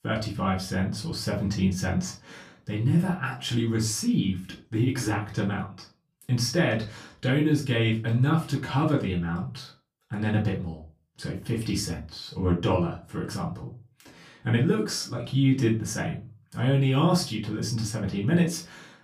35 cents or 17 cents, they never actually received the exact amount. Instead, donors gave enough to cover the amount and then a bit more, so 50 cents or a dollar, for example. And it looks like you did the same. I only asked you to listen to 17 minutes,